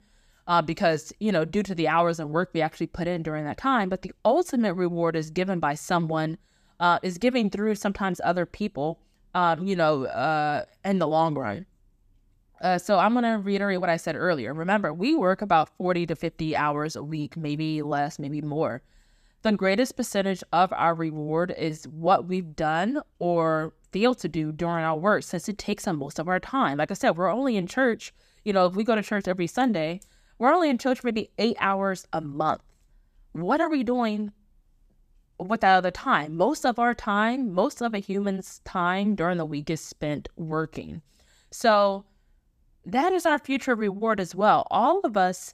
uh, because, you know, due to the hours and work we actually put in during that time, but the ultimate reward is given by someone. Uh, is giving through sometimes other people um, you know uh, in the long run uh, so i'm going to reiterate what i said earlier remember we work about 40 to 50 hours a week maybe less maybe more the greatest percentage of our reward is what we've done or feel to do during our work since it takes up most of our time like i said we're only in church you know if we go to church every sunday we're only in church maybe eight hours a month what are we doing Without the time, most of our time, most of a human's time during the week is spent working. So, that is our future reward as well. All of us